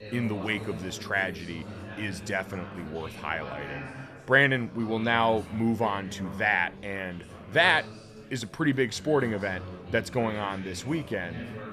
in the wake of this tragedy is definitely worth highlighting. Brandon, we will now move on to that, and that is a pretty big sporting event that's going on this weekend